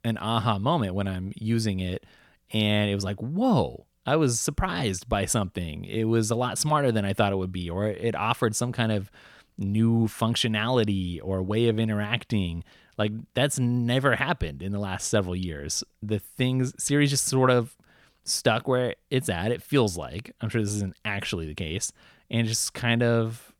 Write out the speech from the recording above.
an aha moment when I'm using it and it was like, whoa, I was surprised by something. It was a lot smarter than I thought it would be, or it offered some kind of. New functionality or way of interacting. Like that's never happened in the last several years. The things series just sort of stuck where it's at. It feels like I'm sure this isn't actually the case. And just kind of